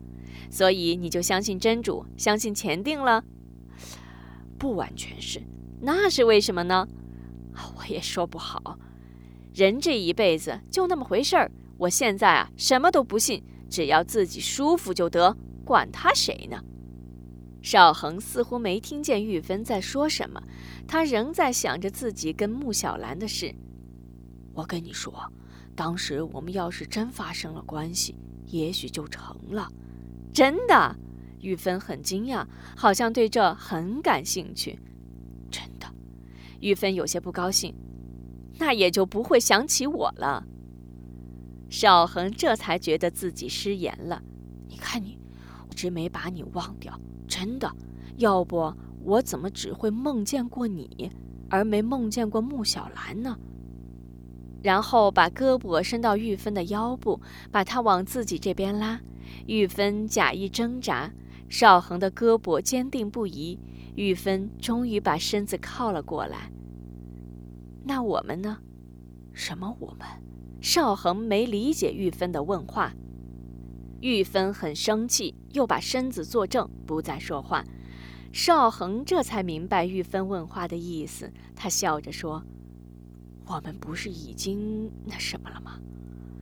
。所以你就相信真主，相信前定了，不完全是。那是为什么呢？我也说不好。人这一辈子就那么回事儿。我现在啊，什么都不信，只要自己舒服就得，管他谁呢。少恒似乎没听见玉芬在说什么，他仍在想着自己跟穆小兰的事。我跟你说，当时我们要是真发生了关系，也许就成了。真的，玉芬很惊讶，好像对这很感兴趣。真的，玉芬有些不高兴，那也就不会想起我了。少恒这才觉得自己失言了。你看你，我直没把你忘掉。真的，要不我怎么只会梦见过你，而没梦见过穆小兰呢？然后把胳膊伸到玉芬的腰部，把她往自己这边拉。玉芬假意挣扎，邵恒的胳膊坚定不移。玉芬终于把身子靠了过来。那我们呢？什么我们？邵恒没理解玉芬的问话。玉芬很生气，又把身子坐正，不再说话。邵恒这才明白玉芬问话的意思。他笑着说：“我们不是已经那什么了吗？”